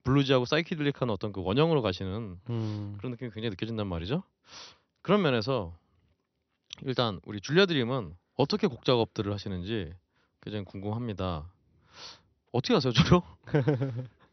블루지하고 사이키델릭한 어떤 그 원형으로 가시는 음. 그런 느낌이 굉장히 느껴진단 말이죠 그런 면에서 일단 우리 줄리아 드림은 어떻게 곡 작업들을 하시는지 굉장히 궁금합니다. 어떻게 하세요, 주로?